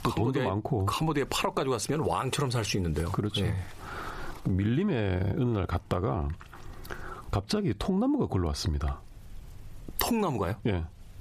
캄보디아에, 돈도 많고 캄보디아 팔로까지 갔으면 왕처럼 살수 있는데요. 그렇죠. 네. 밀림의 은날 갔다가 갑자기 통나무가 굴러왔습니다. 통나무가요?